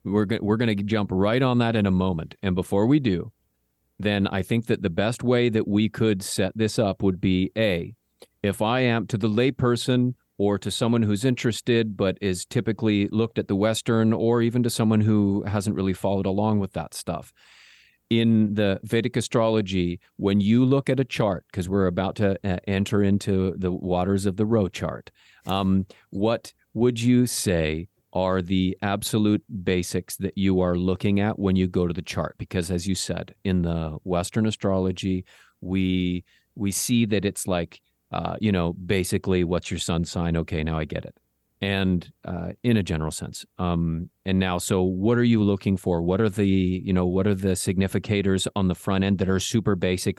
we're going we're to jump right on that in a moment and before we do then i think that the best way that we could set this up would be a if I am to the layperson or to someone who's interested but is typically looked at the Western, or even to someone who hasn't really followed along with that stuff, in the Vedic astrology, when you look at a chart, because we're about to enter into the waters of the row chart, um, what would you say are the absolute basics that you are looking at when you go to the chart? Because as you said, in the Western astrology, we, we see that it's like, uh, you know, basically, what's your sun sign? Okay, now I get it. And uh, in a general sense, um, and now, so, what are you looking for? What are the, you know, what are the significators on the front end that are super basic